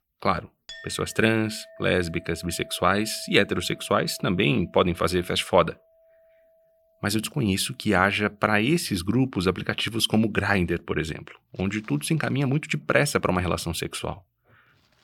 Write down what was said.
claro. Pessoas trans, lésbicas, bissexuais e heterossexuais também podem fazer fest foda. Mas eu desconheço que haja, para esses grupos, aplicativos como Grinder, por exemplo, onde tudo se encaminha muito depressa para uma relação sexual.